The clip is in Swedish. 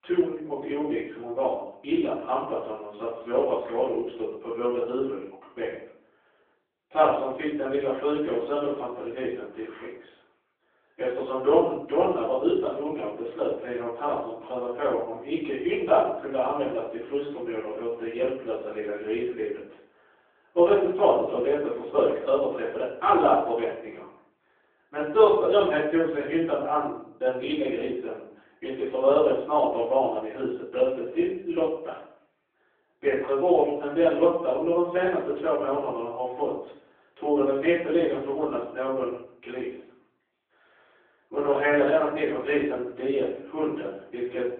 tung och ovig som hon var, illa trampat honom så att svåra skador uppstått på både huvud och ben. Persson fick den lilla sjuka och söndertrampade grisen till skinks. Eftersom de Donna var utan ungar beslöt T.H. Persson pröva på om icke Hyndan kunde användas till fostermoder åt det hjälplösa lilla grislivet. Och resultatet av detta försök överträffade alla förväntningar. Med största ömhet tog sig Hyndan an den lilla grisen, vilket för övrigt snart av barnen i huset döptes till Lotta. Bättre vård än den Lotta under de senaste två månaderna har fått tror det väl näppeligen förundrats någon gris. Under hela denna tid har grisen diet hunden, vilket